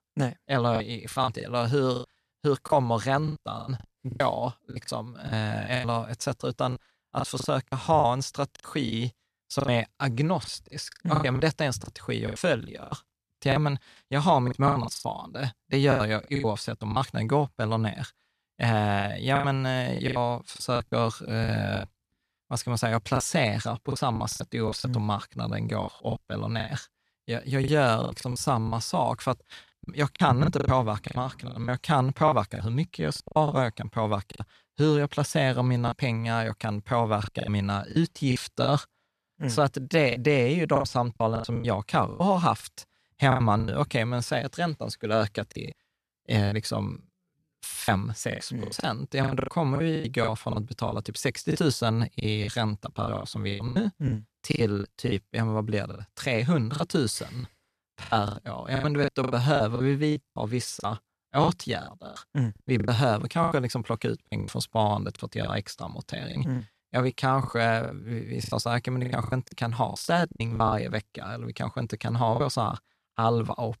Nej. Eller i, i framtiden. Eller hur, hur kommer räntan gå? Liksom, eh, eller etc. Utan att försöka ha en strategi som är agnostisk. Mm. Okej, okay, men detta är en strategi jag följer. Ja, men jag har mitt månadssparande. Det gör jag oavsett om marknaden går upp eller ner. Eh, ja, men jag försöker... Eh, vad ska man säga? Jag placerar på samma sätt oavsett mm. om marknaden går upp eller ner. Jag, jag gör liksom samma sak, för att jag kan inte påverka marknaden, men jag kan påverka hur mycket jag sparar, jag kan påverka hur jag placerar mina pengar, jag kan påverka mina utgifter. Mm. Så att det, det är ju de samtalen som jag och Karo har haft hemma nu. Okej, okay, men säg att räntan skulle öka till eh, liksom fem, sex procent, då kommer vi gå från att betala typ 60 000 i ränta per år, som vi gör nu, mm. till typ ja, men vad blir det 300 000 per år. Ja, men du vet, då behöver vi vidta vissa åtgärder. Mm. Vi behöver kanske liksom plocka ut pengar från sparandet för att göra extra amortering. Mm. Ja, vi, kanske, vi, vi sa så här, ja, men du kanske inte kan ha städning varje vecka, eller vi kanske inte kan ha vår så här halva och